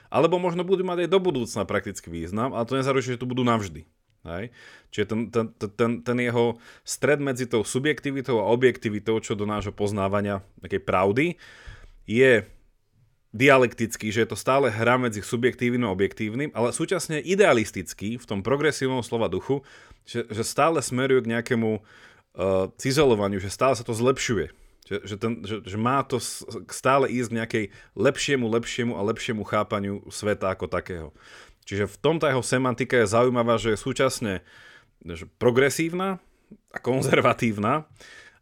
alebo možno budú mať aj do budúcna praktický význam, ale to nezaručuje, že tu budú navždy. Hej. Čiže ten, ten, ten, ten, ten jeho stred medzi tou subjektivitou a objektivitou, čo do nášho poznávania nejakej pravdy, je dialektický, že je to stále hra medzi subjektívnym a objektívnym, ale súčasne idealistický v tom progresívnom slova duchu, že, že stále smeruje k nejakému uh, cizolovaniu, že stále sa to zlepšuje, že, že, ten, že, že má to stále ísť k nejakej lepšiemu, lepšiemu a lepšiemu chápaniu sveta ako takého. Čiže v tom tá jeho semantika je zaujímavá, že je súčasne že progresívna a konzervatívna,